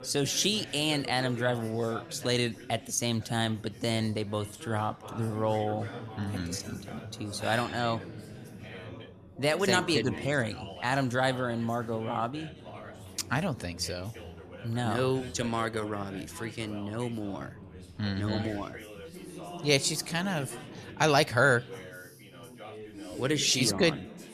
So she and Adam Driver were slated at the same time, but then they both dropped the role mm-hmm. at the same time too. So I don't know. That would Thank not be goodness. a good pairing. Adam Driver and Margot Robbie? I don't think so. No. No to Margot Robbie. Freaking no more. Mm-hmm. No more. Yeah, she's kind of I like her. What is she's she? She's good.